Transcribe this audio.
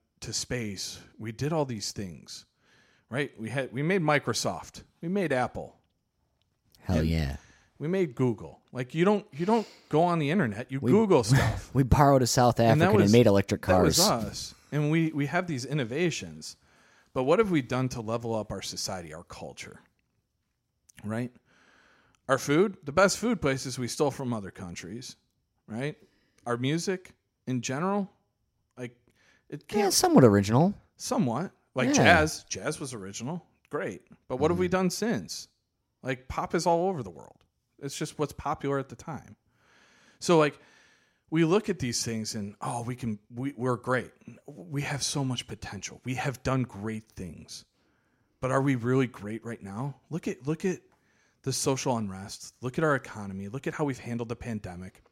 to space, we did all these things right we had We made Microsoft, we made Apple hell and, yeah we made google. like you don't, you don't go on the internet, you we, google stuff. we borrowed a south and african was, and made electric cars. That was us. and we, we have these innovations. but what have we done to level up our society, our culture? right. our food, the best food places we stole from other countries. right. our music, in general. like, it came yeah, be somewhat original. somewhat. like yeah. jazz. jazz was original. great. but what mm. have we done since? like pop is all over the world it's just what's popular at the time so like we look at these things and oh we can we we're great we have so much potential we have done great things but are we really great right now look at look at the social unrest look at our economy look at how we've handled the pandemic